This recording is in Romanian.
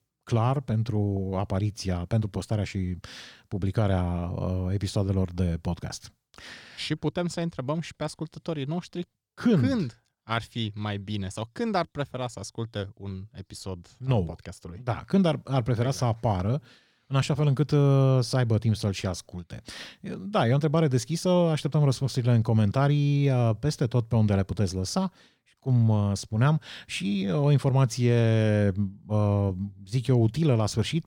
clar pentru apariția, pentru postarea și publicarea episodelor de podcast. Și putem să întrebăm și pe ascultătorii noștri când. când? ar fi mai bine sau când ar prefera să asculte un episod nou podcastului. Da, când ar, ar prefera Hai, da. să apară, în așa fel încât uh, să aibă timp să-l și asculte. Da, e o întrebare deschisă, așteptăm răspunsurile în comentarii, uh, peste tot pe unde le puteți lăsa cum spuneam, și o informație, zic eu, utilă la sfârșit,